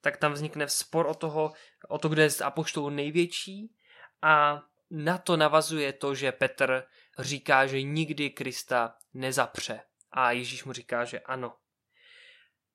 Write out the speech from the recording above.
tak tam vznikne spor o toho, o to, kde je z Apoštou největší. A na to navazuje to, že Petr říká, že nikdy Krista nezapře. A Ježíš mu říká, že ano.